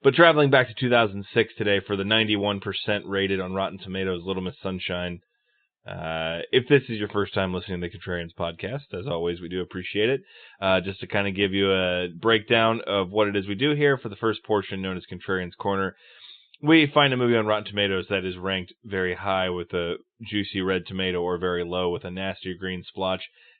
But traveling back to 2006 today for the 91% rated on Rotten Tomatoes, Little Miss Sunshine. Uh, if this is your first time listening to the Contrarians podcast, as always, we do appreciate it. Uh, just to kind of give you a breakdown of what it is we do here for the first portion known as Contrarians Corner, we find a movie on Rotten Tomatoes that is ranked very high with a juicy red tomato or very low with a nasty green splotch